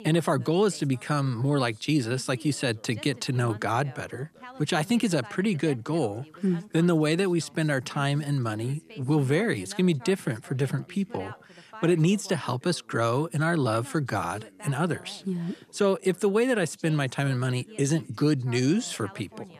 And if our goal is to become more like Jesus, like you said, to get to know God better. Which I think is a pretty good goal, hmm. then the way that we spend our time and money will vary. It's gonna be different for different people, but it needs to help us grow in our love for God and others. Yeah. So if the way that I spend my time and money isn't good news for people,